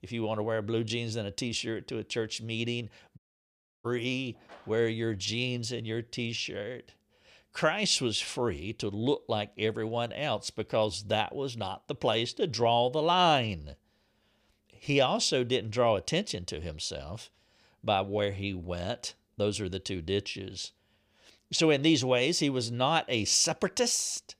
If you want to wear blue jeans and a t shirt to a church meeting, free, wear your jeans and your t shirt. Christ was free to look like everyone else because that was not the place to draw the line. He also didn't draw attention to himself by where he went. Those are the two ditches. So, in these ways, he was not a separatist